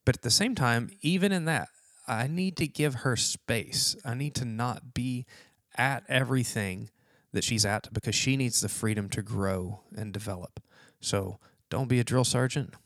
But at the same time, even in that, I need to give her space. I need to not be at everything. That she's at because she needs the freedom to grow and develop. So don't be a drill sergeant.